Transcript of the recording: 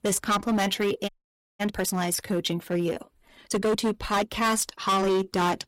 this complimentary and personalized coaching for you. So go to